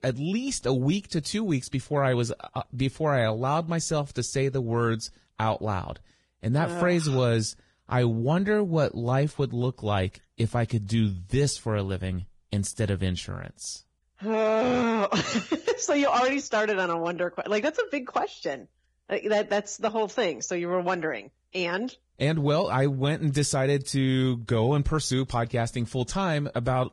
at least a week to two weeks before i was uh, before i allowed myself to say the words out loud and that Ugh. phrase was i wonder what life would look like if i could do this for a living instead of insurance oh. so you already started on a wonder question. like that's a big question like, that that's the whole thing so you were wondering and and well, I went and decided to go and pursue podcasting full time about